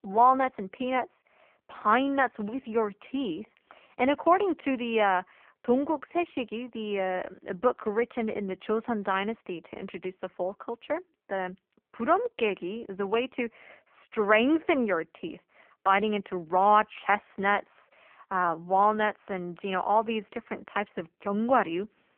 walnuts and peanuts. Pine nuts with your teeth, and according to the Dongguk uh, the uh, a book written in the Joseon Dynasty to introduce the folk culture, the Purum is a way to strengthen your teeth, biting into raw chestnuts, uh, walnuts, and you know all these different types of Kyungwari,